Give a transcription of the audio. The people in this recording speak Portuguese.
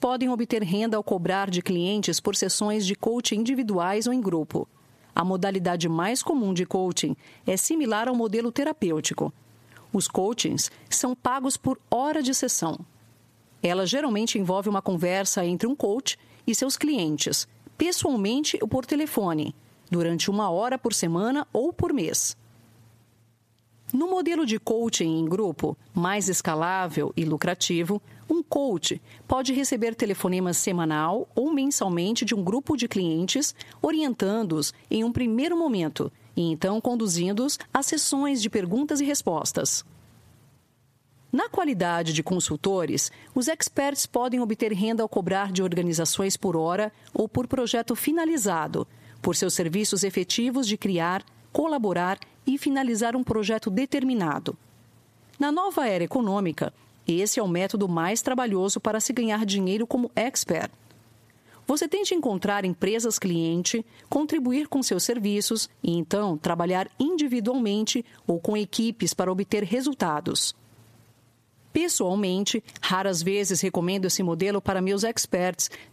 obter renda ao cobrar de clientes por sessões de coaching individuais ou em grupo. A modalidade mais comum de coaching é similar ao modelo terapêutico. Os coachings são pagos por hora de sessão. ela geralmente envolve uma conversa entre um coach e seus clientes, pessoalmente ou por telefone durante uma hora por semana ou por mês. No modelo de coaching em grupo, mais escalável e lucrativo, um coach pode receber telefonemas semanal ou mensalmente de um grupo de clientes, orientando-os em um primeiro momento e então conduzindo-os a sessões de perguntas e respostas. Na qualidade de consultores, os experts podem obter renda ao cobrar de organizações por hora ou por projeto finalizado, por seus serviços efetivos de criar, colaborar e e finalizar um projeto determinado. Na nova era econômica, esse é o método mais trabalhoso para se ganhar dinheiro como expert. Você tem de encontrar empresas cliente, contribuir com seus serviços e então trabalhar individualmente ou com equipes para obter resultados. Pessoalmente, raras vezes recomendo esse modelo para meus experts